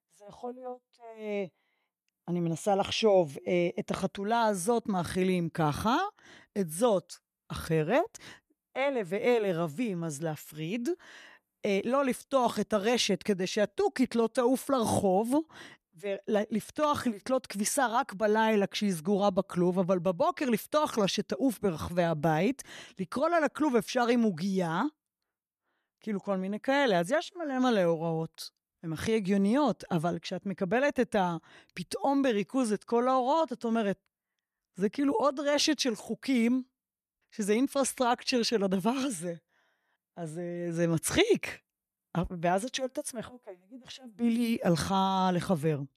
זה יכול להיות, אה, אני מנסה לחשוב, אה, את החתולה הזאת מאכילים ככה, את זאת אחרת, אלה ואלה רבים, אז להפריד. אה, לא לפתוח את הרשת כדי שהתוכית לא תעוף לרחוב, ולפתוח לתלות כביסה רק בלילה כשהיא סגורה בכלוב, אבל בבוקר לפתוח לה שתעוף ברחבי הבית, לקרוא לה לכלוב אפשר עם עוגייה, כאילו כל מיני כאלה. אז יש מלא מלא הוראות, הן הכי הגיוניות, אבל כשאת מקבלת את ה... פתאום בריכוז את כל ההוראות, את אומרת, זה כאילו עוד רשת של חוקים. שזה אינפרסטרקצ'ר של הדבר הזה. אז זה מצחיק. ואז את שואלת את עצמך, אוקיי, נגיד עכשיו בילי הלכה לחבר.